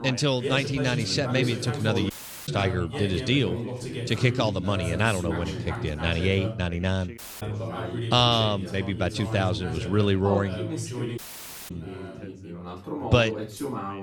until 1997 maybe it took another year tiger did his deal to kick all the money and i don't know when it kicked in 98 99 whatever um maybe by 2000 it was really roaring um but